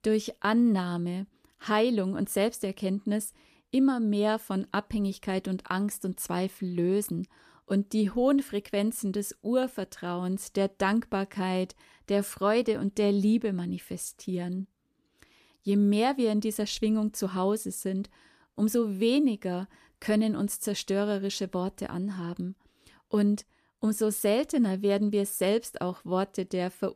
durch Annahme, Heilung und Selbsterkenntnis immer mehr von Abhängigkeit und Angst und Zweifel lösen und die hohen Frequenzen des Urvertrauens, der Dankbarkeit, der Freude und der Liebe manifestieren. Je mehr wir in dieser Schwingung zu Hause sind, umso weniger können uns zerstörerische Worte anhaben und Umso seltener werden wir selbst auch Worte der